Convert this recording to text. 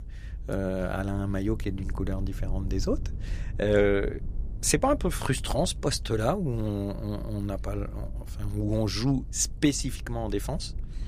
Euh, elle a un maillot qui est d'une couleur différente des autres. Euh, c'est pas un peu frustrant ce poste-là où on n'a pas, enfin, où on joue spécifiquement en défense